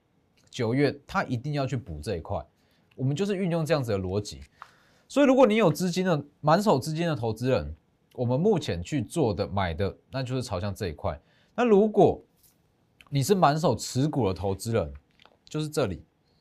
九月它一定要去补这一块。我们就是运用这样子的逻辑。所以如果你有资金的满手资金的投资人，我们目前去做的买的那就是朝向这一块。那如果你是满手持股的投资人，就是这里，